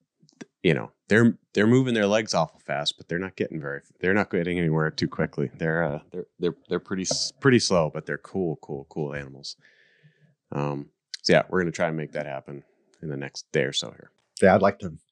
you know they're they're moving their legs awful fast, but they're not getting very they're not getting anywhere too quickly. They're uh, they're, they're they're pretty s- pretty slow, but they're cool cool cool animals. Um, so yeah, we're gonna try and make that happen in the next day or so here. I'd like to